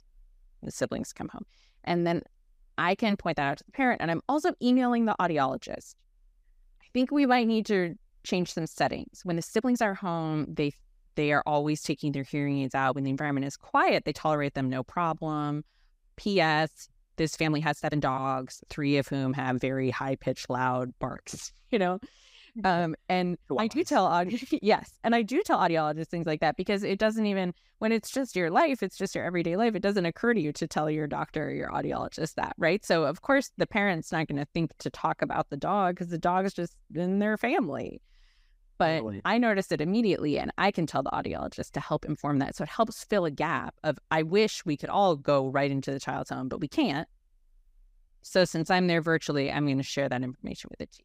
The siblings come home. And then I can point that out to the parent. And I'm also emailing the audiologist. I think we might need to change some settings. When the siblings are home, they they are always taking their hearing aids out. When the environment is quiet, they tolerate them no problem. PS, this family has seven dogs, three of whom have very high-pitched loud barks, you know? Um and Shewallis. I do tell audio yes and I do tell audiologists things like that because it doesn't even when it's just your life it's just your everyday life it doesn't occur to you to tell your doctor or your audiologist that right so of course the parents not going to think to talk about the dog because the dog is just in their family but really? I noticed it immediately and I can tell the audiologist to help inform that so it helps fill a gap of I wish we could all go right into the child's home but we can't so since I'm there virtually I'm going to share that information with the